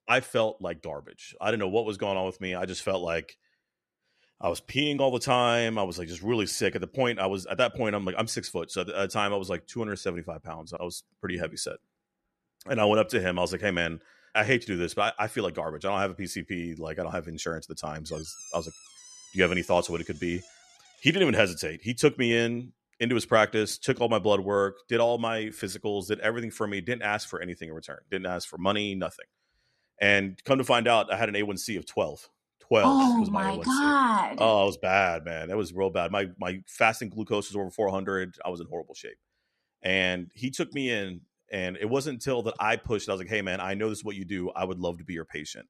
I felt like garbage. I don't know what was going on with me. I just felt like I was peeing all the time. I was like just really sick at the point. I was at that point. I'm like I'm six foot, so at the, at the time I was like 275 pounds. I was pretty heavy set. And I went up to him. I was like, "Hey, man." I hate to do this, but I, I feel like garbage. I don't have a PCP, like I don't have insurance at the time. So I was, I was like, "Do you have any thoughts of what it could be?" He didn't even hesitate. He took me in into his practice, took all my blood work, did all my physicals, did everything for me. Didn't ask for anything in return. Didn't ask for money, nothing. And come to find out, I had an A one C of twelve. Twelve. Oh was my, my A1C. god. Oh, I was bad, man. That was real bad. My my fasting glucose was over four hundred. I was in horrible shape. And he took me in. And it wasn't until that I pushed. It, I was like, "Hey, man, I know this is what you do. I would love to be your patient.